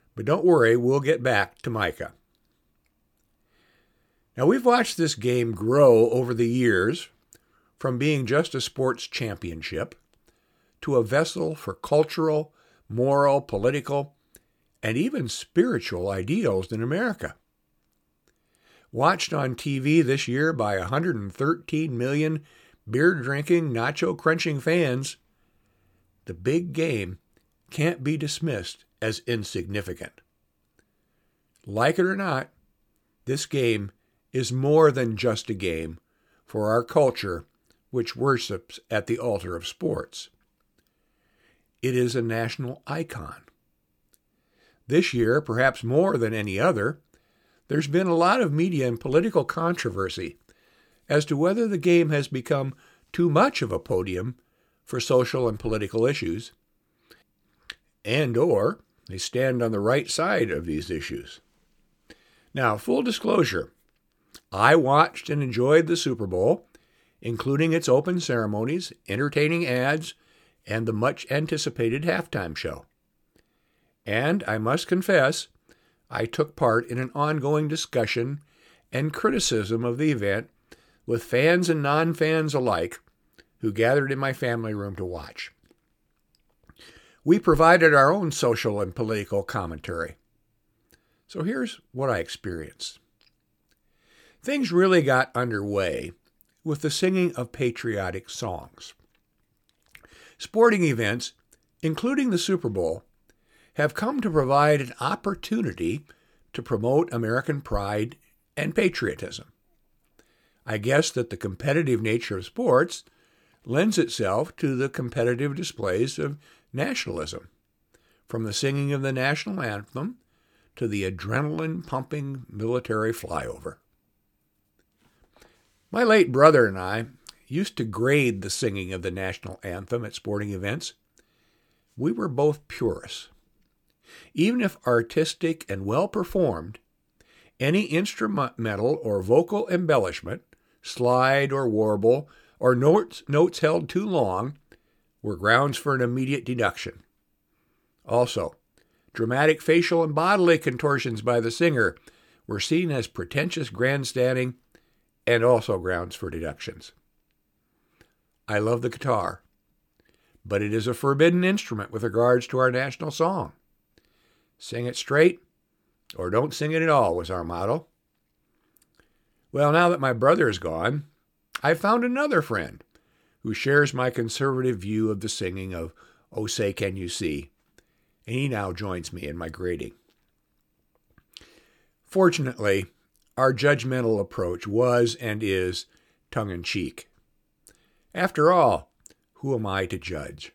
But don't worry, we'll get back to Micah. Now, we've watched this game grow over the years from being just a sports championship. To a vessel for cultural, moral, political, and even spiritual ideals in America. Watched on TV this year by 113 million beer drinking, nacho crunching fans, the big game can't be dismissed as insignificant. Like it or not, this game is more than just a game for our culture, which worships at the altar of sports it is a national icon this year perhaps more than any other there's been a lot of media and political controversy as to whether the game has become too much of a podium for social and political issues and or they stand on the right side of these issues now full disclosure i watched and enjoyed the super bowl including its open ceremonies entertaining ads and the much anticipated halftime show. And I must confess, I took part in an ongoing discussion and criticism of the event with fans and non fans alike who gathered in my family room to watch. We provided our own social and political commentary. So here's what I experienced Things really got underway with the singing of patriotic songs. Sporting events, including the Super Bowl, have come to provide an opportunity to promote American pride and patriotism. I guess that the competitive nature of sports lends itself to the competitive displays of nationalism, from the singing of the national anthem to the adrenaline pumping military flyover. My late brother and I. Used to grade the singing of the national anthem at sporting events, we were both purists. Even if artistic and well performed, any instrumental or vocal embellishment, slide or warble, or notes held too long were grounds for an immediate deduction. Also, dramatic facial and bodily contortions by the singer were seen as pretentious grandstanding and also grounds for deductions. I love the guitar, but it is a forbidden instrument with regards to our national song. Sing it straight or don't sing it at all, was our motto. Well, now that my brother is gone, I've found another friend who shares my conservative view of the singing of Oh Say Can You See, and he now joins me in my grading. Fortunately, our judgmental approach was and is tongue in cheek. After all, who am I to judge?